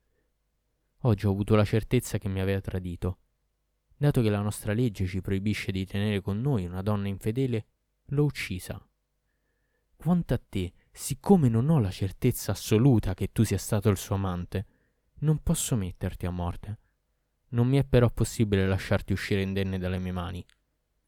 Oggi ho avuto la certezza che mi aveva tradito. Dato che la nostra legge ci proibisce di tenere con noi una donna infedele, l'ho uccisa. Quanto a te. Siccome non ho la certezza assoluta che tu sia stato il suo amante, non posso metterti a morte. Non mi è però possibile lasciarti uscire indenne dalle mie mani.